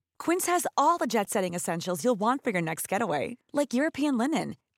Quince has all the jet setting essentials you'll want for your next getaway, like European linen,